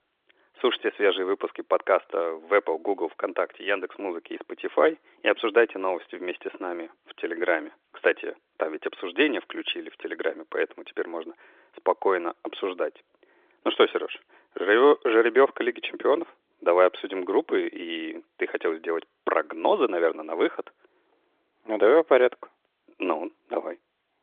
Слушайте свежие выпуски подкаста в Apple, Google, ВКонтакте, Яндекс Музыки и Spotify и обсуждайте новости вместе с нами в Телеграме. Кстати, там ведь обсуждения включили в Телеграме, поэтому теперь можно спокойно обсуждать. Ну что, Сереж, жереб... жеребьевка Лиги Чемпионов? Давай обсудим группы, и ты хотел сделать прогнозы, наверное, на выход? Ну, давай по порядку. Ну, давай. Да.